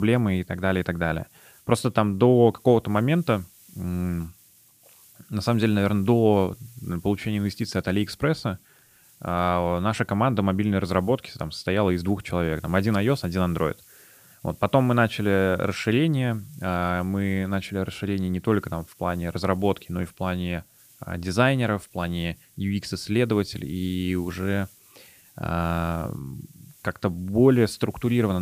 и так далее, и так далее. Просто там до какого-то момента, на самом деле, наверное, до получения инвестиций от Алиэкспресса, наша команда мобильной разработки там, состояла из двух человек. Там, один iOS, один Android. Вот. Потом мы начали расширение. Мы начали расширение не только там, в плане разработки, но и в плане дизайнера, в плане UX-исследователей. И уже а, как-то более структурированно